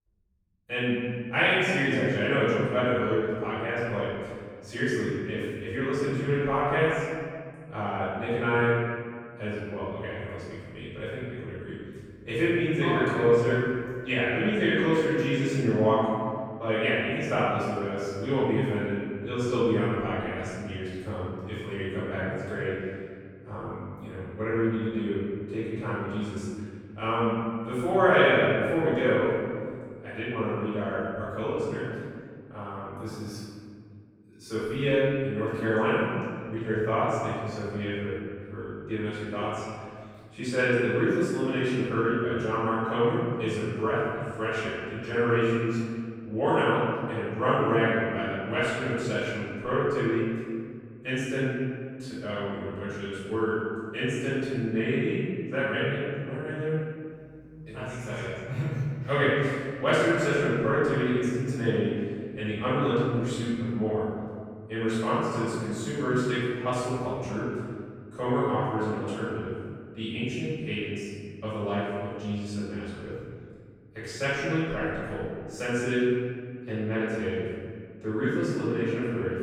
and i am serious actually i know i joked about it earlier with the podcast but like seriously if if you're listening to too many podcasts uh nick and i as well okay i can only speak for me but i think nick would agree if it means that I'll you're agree. closer yeah if it means that you're closer to jesus in your walk like yeah you can stop listening to us we won't be offended it'll still be on the podcast in years to come if later you come back that's great um, you know whatever you need to do take your time with jesus Um, before i uh, before we go i did want to read our our co-listener um, this is sophia in north carolina read her thoughts thank you sophia for for giving us your thoughts she says the ruthless elimination of hurry by john mark comer is a breath of fresh air to generations Worn out and run ragged by the Western obsession with productivity, instant. Oh, I'm going to butcher this word. Instantaneity. Is that right, Nick? Am I right there? Inst- I think so, yes. okay. Western obsession with productivity, instantaneity, and the unrelenting pursuit of more. In response to this consumeristic hustle culture, Comer offers an alternative the ancient cadence of the life of Jesus of Nazareth. Exceptionally practical, sensitive, and meditative, the ruthless elimination of hurry